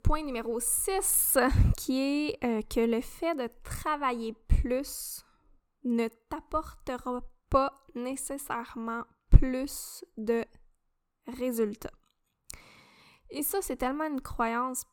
point numéro 6, qui est euh, que le fait de travailler plus ne t'apportera pas pas nécessairement plus de résultats. Et ça, c'est tellement une croyance